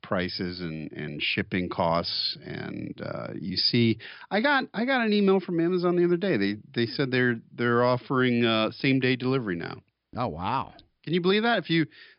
prices and and shipping costs and uh you see i got i got an email from amazon the other day they they said they're they're offering uh same day delivery now oh wow can you believe that if you